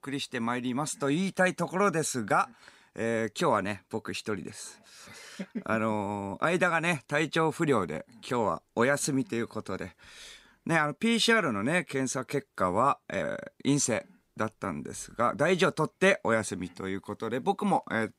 りしてまいりますと言いたいところですが、えー、今日はね、僕一人です。あのー、間がね、体調不良で、今日はお休みということで、ね、あの PCR のね、検査結果は、えー、陰性。だったんですが、大丈夫？取ってお休みということで、僕も